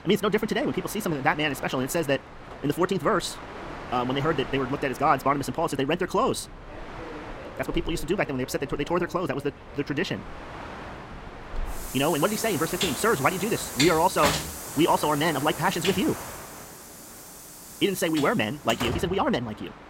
I mean, it's no different today when people see something that that man is special. And it says that in the 14th verse. Um, when they heard that they were looked at as gods barnabas and paul it says they rent their clothes that's what people used to do back then when they were upset they tore, they tore their clothes that was the, the tradition you know and what did he say in verse 15 sirs why do you do this we are also we also are men of like passions with you he didn't say we were men like you he said we are men like you